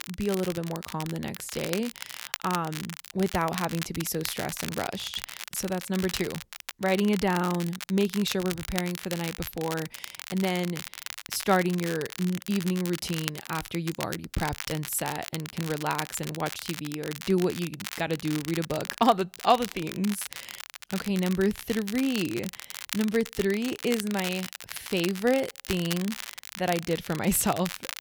be a little bit more calm the next day um, without having to be so stressed and rushed. So, that's number two writing it down, making sure we're preparing for the night before, and then starting your evening routine after you've already prepped and set and can relax and watch TV or do what you gotta do, read a book, all the, all the things. Okay, number three. Number three is my favorite thing that I did for myself.